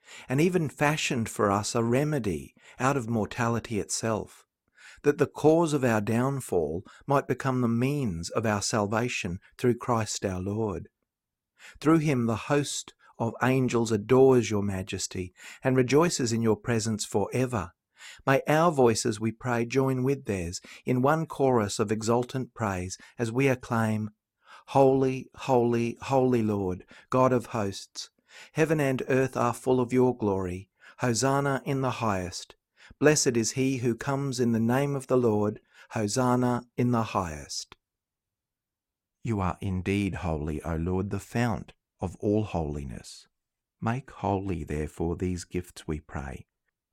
and even fashioned for us a remedy out of mortality itself. That the cause of our downfall might become the means of our salvation through Christ our Lord. Through him, the host of angels adores your majesty and rejoices in your presence for ever. May our voices, we pray, join with theirs in one chorus of exultant praise as we acclaim Holy, holy, holy Lord, God of hosts, heaven and earth are full of your glory. Hosanna in the highest blessed is he who comes in the name of the lord hosanna in the highest you are indeed holy o lord the fount of all holiness make holy therefore these gifts we pray